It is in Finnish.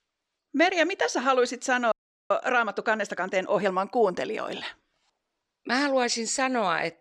Merja, mitä sä haluaisit sanoa Raamattu Kannesta ohjelman kuuntelijoille? Mä haluaisin sanoa,